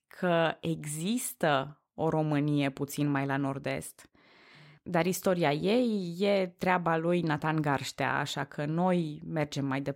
că există o Românie puțin mai la nord-est. Dar istoria ei e treaba lui Natan Garștea, așa că noi mergem mai